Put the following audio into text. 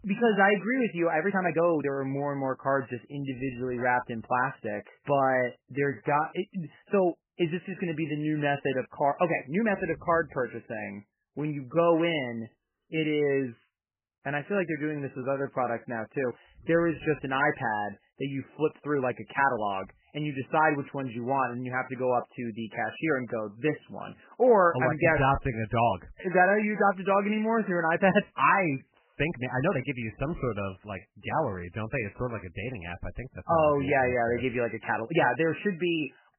because I agree with you. Every time I go, there are more and more cards just individually wrapped in plastic. But there's got... It, so is this just going to be the new method of car... Okay, new method of card purchasing. When you go in, it is... And I feel like they're doing this with other products now, too. There is just an iPad that you flip through like a catalog. And you decide which ones you want. And you have to go up to the cashier and go, this one. Or... Oh, like I'm adopting guessing, a dog. Is that how you adopt a dog anymore? Through an iPad? I... Think, ma- I know they give you some sort of like gallery, don't they? It's sort of like a dating app. I think that's. How oh they do yeah, like yeah. Guys. They give you like a catalog. Yeah, there should be.